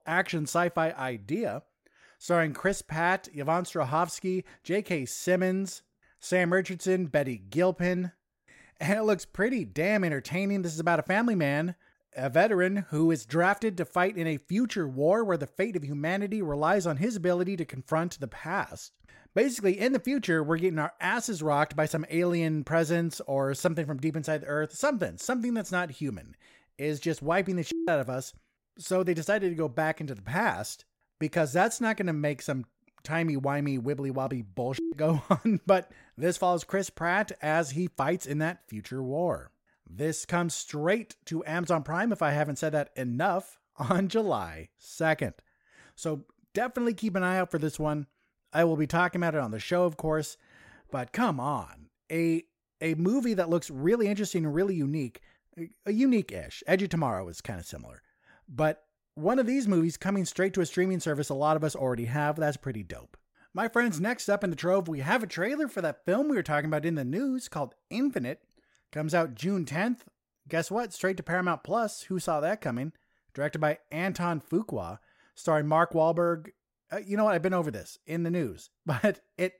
action sci-fi idea, starring Chris Pat, Yvonne Strahovski, J.K. Simmons, Sam Richardson, Betty Gilpin. And it looks pretty damn entertaining. This is about a family man. A veteran who is drafted to fight in a future war where the fate of humanity relies on his ability to confront the past. Basically, in the future, we're getting our asses rocked by some alien presence or something from deep inside the earth. Something, something that's not human, is just wiping the shit out of us. So they decided to go back into the past because that's not going to make some timey-wimey, wibbly-wobbly bullshit go on. But this follows Chris Pratt as he fights in that future war. This comes straight to Amazon Prime if I haven't said that enough on July 2nd. So definitely keep an eye out for this one. I will be talking about it on the show of course, but come on a, a movie that looks really interesting, and really unique, a unique ish Edge tomorrow is kind of similar. but one of these movies coming straight to a streaming service a lot of us already have, that's pretty dope. My friends, next up in the trove we have a trailer for that film we were talking about in the news called Infinite. Comes out June 10th. Guess what? Straight to Paramount Plus. Who saw that coming? Directed by Anton Fuqua, starring Mark Wahlberg. Uh, you know what? I've been over this in the news, but it